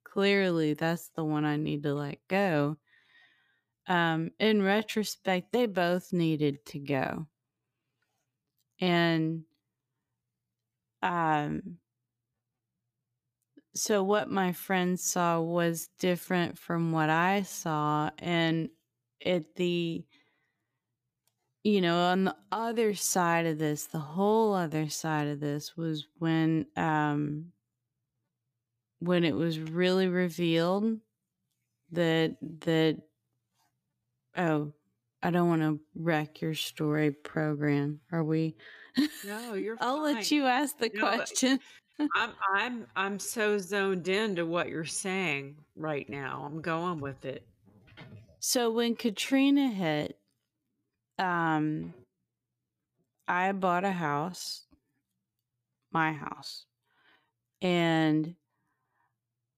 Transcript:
clearly that's the one I need to let go. Um, in retrospect, they both needed to go. And um. So what my friends saw was different from what I saw, and at the you know on the other side of this the whole other side of this was when um when it was really revealed that that oh i don't want to wreck your story program are we no you're I'll fine. i'll let you ask the no, question I'm, I'm i'm so zoned in to what you're saying right now i'm going with it so when katrina hit um i bought a house my house and